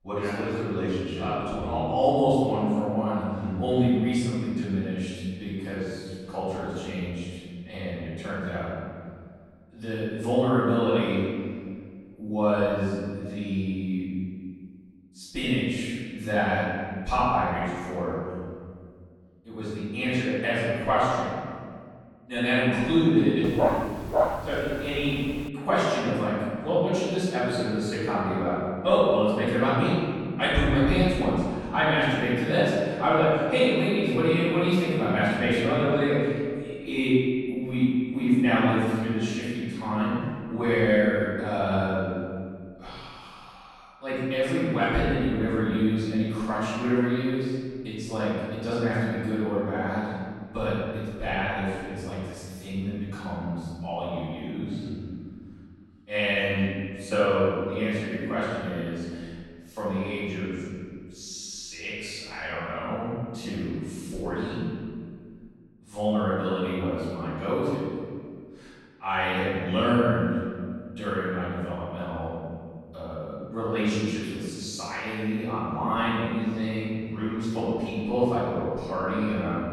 what is yeah, what yeah. is the relationship uh, between almost one for one mm. only recently diminished because culture has changed and it turns out the vulnerability was the spinach that Popeye reached for uh. it was the answer to every question wow. Now that included so any question of like, well, what should this episode of the sitcom be about? Oh, well, let's make it about me. I poop my pants once. I masturbate to this. I was like, hey ladies, what do you what do you think about masturbation? It, we we've now lived through this shifting time where uh, like every weapon that you would ever use, any crutch you would ever use, it's like it doesn't have to be good or bad. But it's bad if mm-hmm. it's like this thing that becomes all you use. Mm-hmm. And so the answer to your question is from the age of six, I don't know, to 40, vulnerability was my go to. I had learned during my developmental uh, relationships with society, online, anything, rooms full of people. If I go to a party and I'm,